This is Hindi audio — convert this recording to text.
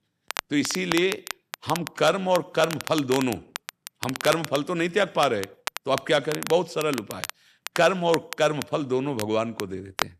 तो इसीलिए हम कर्म और कर्म फल दोनों हम कर्म फल तो नहीं त्याग पा रहे तो आप क्या करें बहुत सरल उपाय कर्म और कर्म फल दोनों भगवान को दे देते हैं